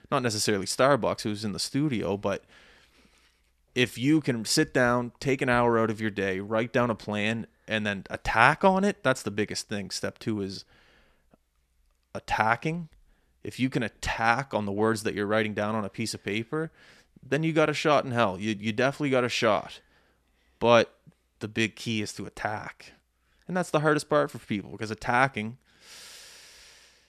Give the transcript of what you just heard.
Not necessarily Starbucks, who's in the studio, but if you can sit down, take an hour out of your day, write down a plan, and then attack on it, that's the biggest thing. Step two is attacking. If you can attack on the words that you're writing down on a piece of paper, then you got a shot in hell. You, you definitely got a shot. But the big key is to attack. And that's the hardest part for people because attacking